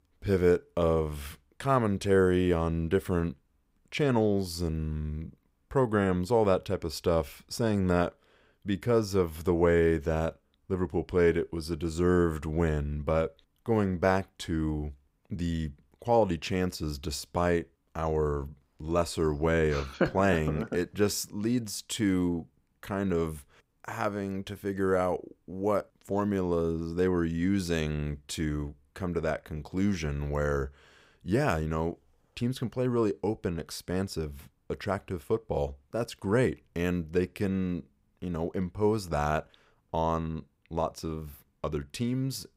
pivot of commentary on different channels and programs all that type of stuff saying that because of the way that Liverpool played it was a deserved win but going back to the quality chances despite our lesser way of playing it just leads to kind of having to figure out what formulas they were using to come to that conclusion where yeah you know teams can play really open expansive Attractive football, that's great. And they can, you know, impose that on lots of other teams